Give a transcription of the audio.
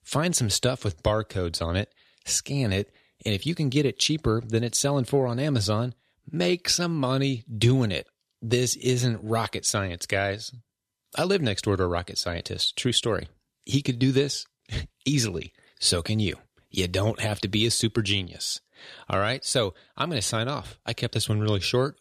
Find some stuff with barcodes on it. Scan it. And if you can get it cheaper than it's selling for on Amazon, make some money doing it. This isn't rocket science, guys. I live next door to a rocket scientist. True story. He could do this easily. So can you. You don't have to be a super genius. All right. So I'm going to sign off. I kept this one really short.